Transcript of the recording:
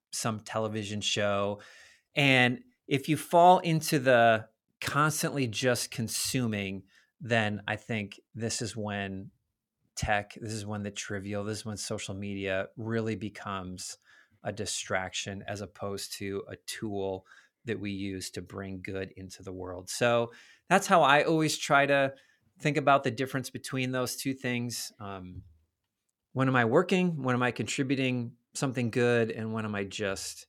some television show. And if you fall into the Constantly just consuming, then I think this is when tech, this is when the trivial, this is when social media really becomes a distraction as opposed to a tool that we use to bring good into the world. So that's how I always try to think about the difference between those two things. Um, when am I working? When am I contributing something good? And when am I just.